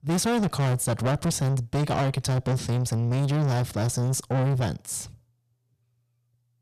These are the cards that represent big archetypal themes in major life lessons or events.